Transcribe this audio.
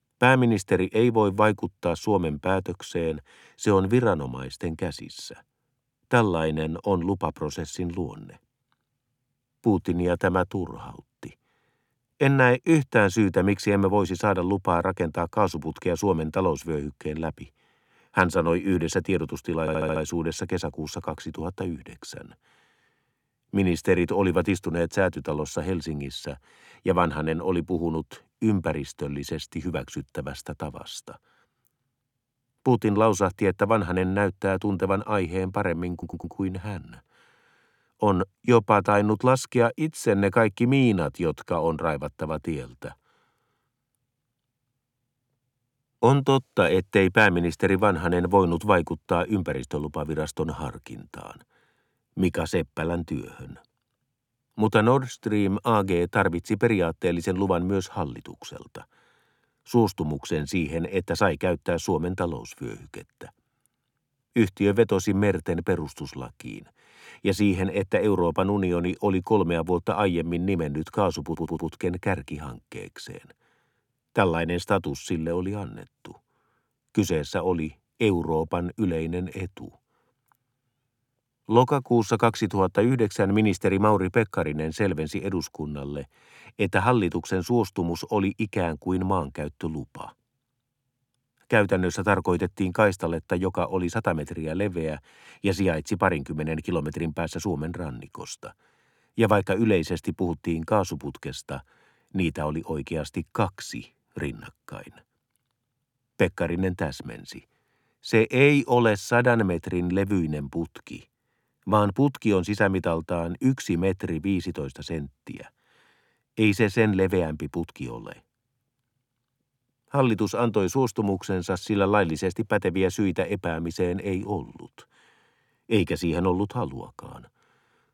Pääministeri ei voi vaikuttaa Suomen päätökseen, se on viranomaisten käsissä. Tällainen on lupaprosessin luonne. Putinia tämä turhautti. En näe yhtään syytä, miksi emme voisi saada lupaa rakentaa kaasuputkea Suomen talousvyöhykkeen läpi hän sanoi yhdessä tiedotustilaisuudessa kesäkuussa 2009. Ministerit olivat istuneet säätytalossa Helsingissä ja vanhanen oli puhunut ympäristöllisesti hyväksyttävästä tavasta. Putin lausahti, että vanhanen näyttää tuntevan aiheen paremmin kuin hän. On jopa tainnut laskea itsenne kaikki miinat, jotka on raivattava tieltä. On totta, ettei pääministeri Vanhanen voinut vaikuttaa ympäristölupaviraston harkintaan. Mika Seppälän työhön. Mutta Nord Stream AG tarvitsi periaatteellisen luvan myös hallitukselta. Suostumuksen siihen, että sai käyttää Suomen talousvyöhykettä. Yhtiö vetosi Merten perustuslakiin ja siihen, että Euroopan unioni oli kolmea vuotta aiemmin nimennyt kaasuputken kärkihankkeekseen. Tällainen status sille oli annettu. Kyseessä oli Euroopan yleinen etu. Lokakuussa 2009 ministeri Mauri Pekkarinen selvensi eduskunnalle, että hallituksen suostumus oli ikään kuin maankäyttölupa. Käytännössä tarkoitettiin kaistaletta, joka oli 100 metriä leveä ja sijaitsi parinkymmenen kilometrin päässä Suomen rannikosta. Ja vaikka yleisesti puhuttiin kaasuputkesta, niitä oli oikeasti kaksi rinnakkain. Pekkarinen täsmensi. Se ei ole sadan metrin levyinen putki, vaan putki on sisämitaltaan yksi metri 15 senttiä. Ei se sen leveämpi putki ole. Hallitus antoi suostumuksensa, sillä laillisesti päteviä syitä epäämiseen ei ollut. Eikä siihen ollut haluakaan.